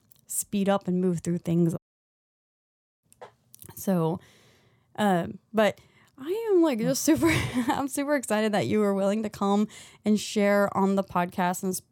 speed up and move through things so um, uh, but I am like mm-hmm. just super. I'm super excited that you were willing to come and share on the podcast, and